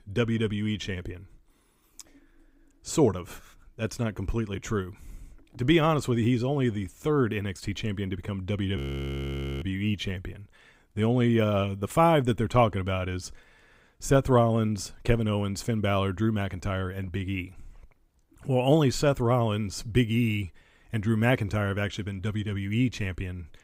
WWE champion. Sort of. That's not completely true. To be honest with you, he's only the third NXT champion to become WWE champion. The only uh, the five that they're talking about is Seth Rollins, Kevin Owens, Finn Balor, Drew McIntyre, and Big E. Well, only Seth Rollins, Big E, and Drew McIntyre have actually been WWE champion